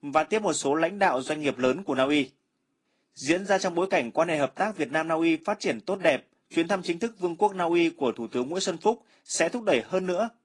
và tiếp một số lãnh đạo doanh nghiệp lớn của Na Uy. Diễn ra trong bối cảnh quan hệ hợp tác Việt Nam Na Uy phát triển tốt đẹp, chuyến thăm chính thức Vương quốc Na Uy của Thủ tướng Nguyễn Xuân Phúc sẽ thúc đẩy hơn nữa